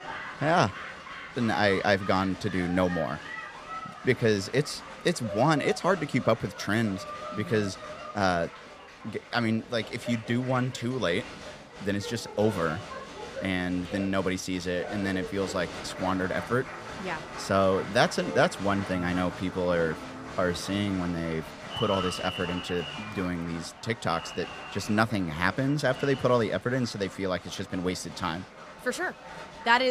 "Yeah," and I, I've gone to do no more because it's it's one. It's hard to keep up with trends mm-hmm. because, uh, I mean, like if you do one too late, then it's just over, and then nobody sees it, and then it feels like squandered effort. Yeah. So that's an that's one thing I know people are. Are seeing when they've put all this effort into doing these TikToks that just nothing happens after they put all the effort in. So they feel like it's just been wasted time. For sure. That